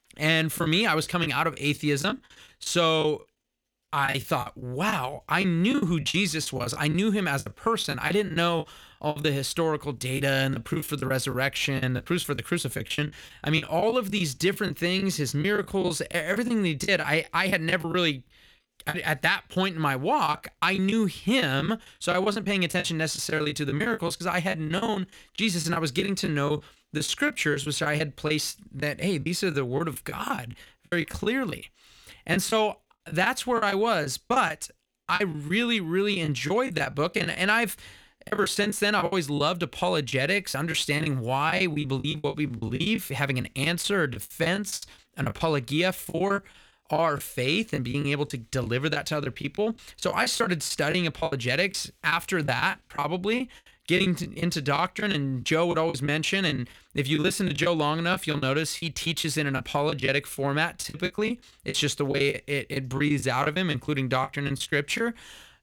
And for me, I was coming out of atheism. So. I thought, wow! I knew who Jesus was. I knew him as a person. I didn't know all of the historical data and the proof for the resurrection, the proofs for the crucifixion. I mean, all of these different things, his miracles, everything he did. I I had never really, at, at that point in my walk, I knew him, so I wasn't paying attention necessarily to the miracles because I had known Jesus, and I was getting to know the scriptures, which I had placed that hey, these are the word of God very clearly, and so. That's where I was. But I really, really enjoyed that book. And, and I've ever since then, I've always loved apologetics, understanding why we believe what we believe, having an answer, a defense, an apologia for our faith and being able to deliver that to other people. So I started studying apologetics after that, probably getting into doctrine and Joe would always mention, and if you listen to Joe long enough, you'll notice he teaches in an apologetic format typically. It's just the way it, it breathes out of him, including doctrine and scripture.